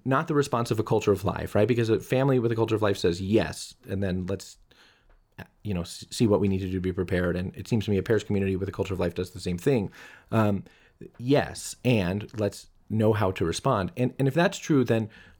not the response of a culture of life right because a family with a culture of life says yes and then let's you know see what we need to do to be prepared and it seems to me a paris community with a culture of life does the same thing um, yes and let's Know how to respond, and and if that's true, then